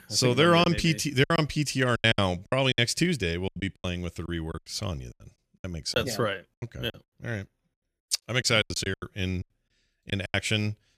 I so they're Monday, on PT day. they're on PTR now. Probably next Tuesday. We'll be playing with the reworked Sonya then. That makes sense. That's right. Okay. Yeah. All right. I'm excited to see her in in action.